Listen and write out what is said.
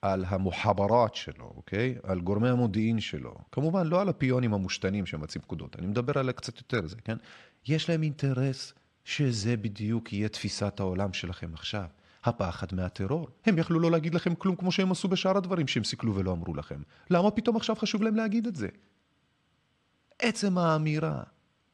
על המוחברות שלו, אוקיי? על גורמי המודיעין שלו. כמובן, לא על הפיונים המושתנים שמציעים פקודות, אני מדבר על קצת יותר, זה כן? יש להם אינטרס שזה בדיוק יהיה תפיסת העולם שלכם עכשיו. הפחד מהטרור. הם יכלו לא להגיד לכם כלום כמו שהם עשו בשאר הדברים שהם סיכלו ולא אמרו לכם. למה פתאום עכשיו חשוב להם להגיד את זה עצם האמירה,